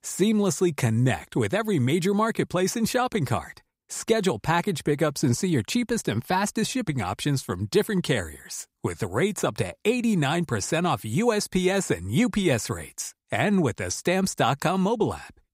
seamlessly connect with every major marketplace and shopping cart. Schedule package pickups and see your cheapest and fastest shipping options from different carriers. With rates up to 89% off USPS and UPS rates. And with the Stamps.com mobile app,